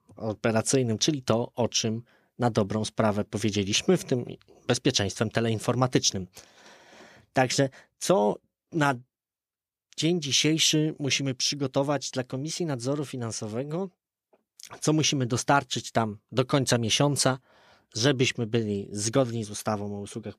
operacyjnym czyli to o czym na dobrą sprawę powiedzieliśmy, w tym bezpieczeństwem teleinformatycznym. Także co na dzień dzisiejszy musimy przygotować dla Komisji Nadzoru Finansowego, co musimy dostarczyć tam do końca miesiąca, żebyśmy byli zgodni z ustawą o